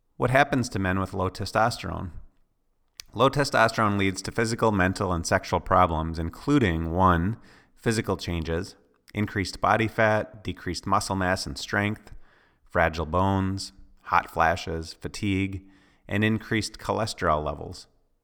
What happens to men with low testosterone? Low testosterone leads to physical, mental, and sexual problems, including one physical changes increased body fat, decreased muscle mass and strength, fragile bones, hot flashes, fatigue. And increased cholesterol levels.